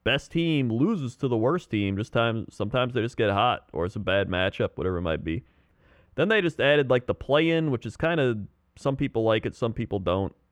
best team loses to the worst team. Just times, sometimes they just get hot, or it's a bad matchup, whatever it might be. Then they just added like the play-in, which is kind of some people like it, some people don't.